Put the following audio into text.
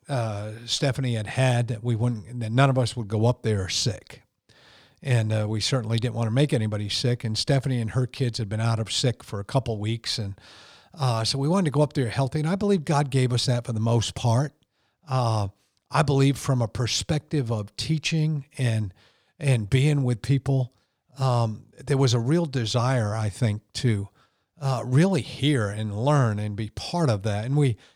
uh, stephanie had had that we wouldn't that none of us would go up there sick and uh, we certainly didn't want to make anybody sick. And Stephanie and her kids had been out of sick for a couple of weeks, and uh, so we wanted to go up there healthy. And I believe God gave us that for the most part. Uh, I believe, from a perspective of teaching and and being with people, um, there was a real desire, I think, to uh, really hear and learn and be part of that. And we